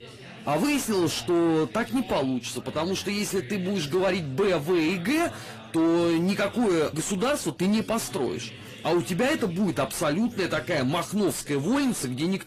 А выяснилось, что так не получится, потому что если ты будешь говорить «Б», «В» и «Г», то никакое государство ты не построишь. А у тебя это будет абсолютная такая махновская вольница, где